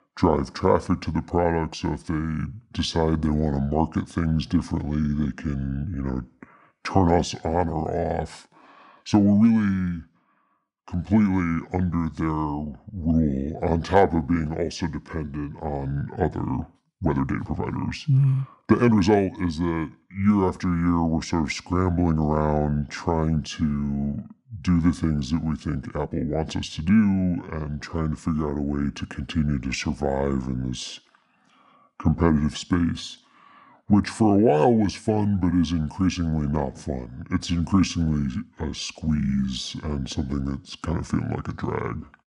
drive traffic to the product, so if they decide they want to market things differently, they can, you know, turn us on or off. So we're really completely under their rule on top of being also dependent on other Weather data providers. Mm. The end result is that year after year, we're sort of scrambling around trying to do the things that we think Apple wants us to do and trying to figure out a way to continue to survive in this competitive space, which for a while was fun, but is increasingly not fun. It's increasingly a squeeze and something that's kind of feeling like a drag.